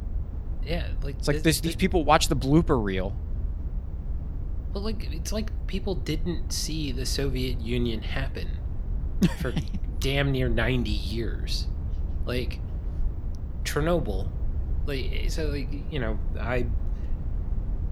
Yeah, like these like people watch the blooper reel. But like it's like people didn't see the Soviet Union happen. for damn near 90 years. Like Chernobyl. Like so like you know I